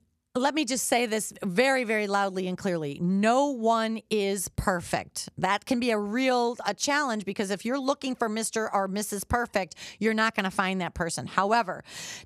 let me just say this very very loudly and clearly. No one is perfect. That can be a real a challenge because if you're looking for Mr. or Mrs. perfect, you're not going to find that person. However,